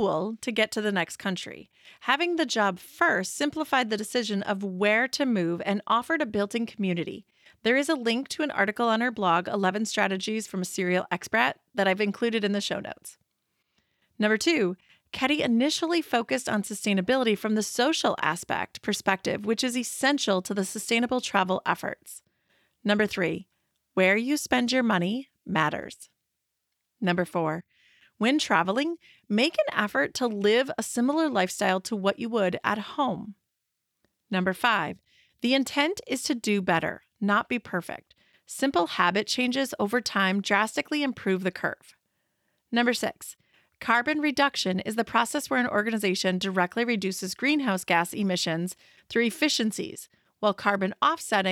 to get to the next country having the job first simplified the decision of where to move and offered a built-in community there is a link to an article on our blog, 11 Strategies from a Serial Expat, that I've included in the show notes. Number 2, Ketty initially focused on sustainability from the social aspect perspective, which is essential to the sustainable travel efforts. Number 3, where you spend your money matters. Number 4, when traveling, make an effort to live a similar lifestyle to what you would at home. Number 5, the intent is to do better. Not be perfect. Simple habit changes over time drastically improve the curve. Number six, carbon reduction is the process where an organization directly reduces greenhouse gas emissions through efficiencies, while carbon